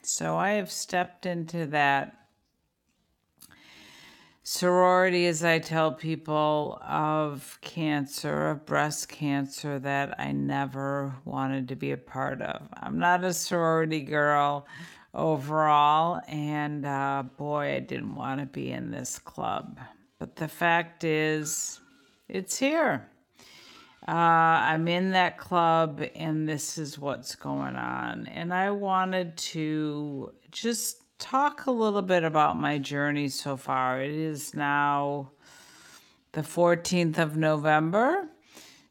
So, I have stepped into that sorority, as I tell people, of cancer, of breast cancer that I never wanted to be a part of. I'm not a sorority girl overall, and uh, boy, I didn't want to be in this club. But the fact is, it's here. Uh, I'm in that club, and this is what's going on. And I wanted to just talk a little bit about my journey so far. It is now the 14th of November,